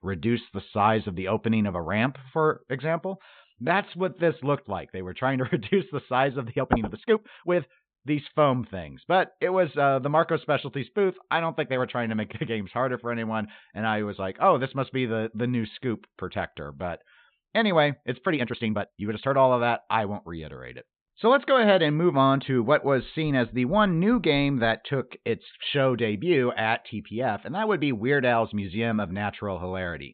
reduce the size of the opening of a ramp. For example, that's what this looked like. They were trying to reduce the size of the opening of the scoop with. These foam things, but it was uh, the Marco Specialty spoof. I don't think they were trying to make the games harder for anyone. And I was like, "Oh, this must be the the new scoop protector." But anyway, it's pretty interesting. But you just heard all of that. I won't reiterate it. So let's go ahead and move on to what was seen as the one new game that took its show debut at TPF, and that would be Weird Al's Museum of Natural Hilarity.